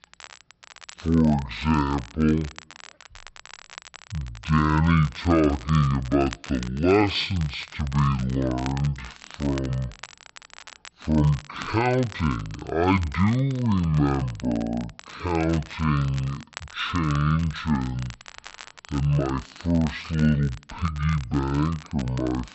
For example, Danny talking about the lessons to be learned from from counting i do remember counting change and, and my first little piggy bank or my